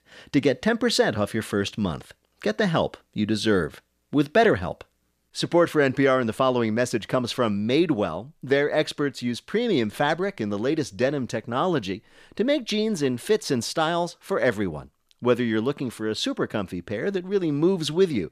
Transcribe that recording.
to get 10% off your first month. Get the help you deserve with BetterHelp. Support for NPR in the following message comes from Madewell. Their experts use premium fabric and the latest denim technology to make jeans in fits and styles for everyone. Whether you're looking for a super comfy pair that really moves with you